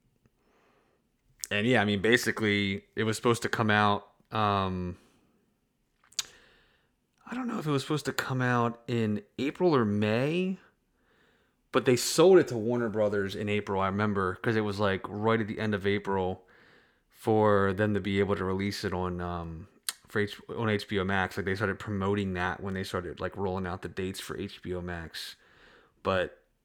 And yeah, I mean, basically, it was supposed to come out. um, I don't know if it was supposed to come out in April or May, but they sold it to Warner Brothers in April. I remember because it was like right at the end of April for them to be able to release it on um, for HBO Max. Like they started promoting that when they started like rolling out the dates for HBO Max. But